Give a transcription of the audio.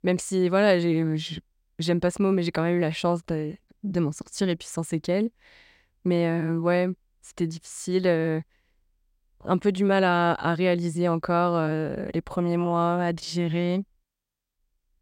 Même si, voilà, j'ai, j'aime pas ce mot, mais j'ai quand même eu la chance de, de m'en sortir, et puis sans séquelles. Mais euh, ouais, c'était difficile. Euh, un peu du mal à, à réaliser encore euh, les premiers mois, à digérer.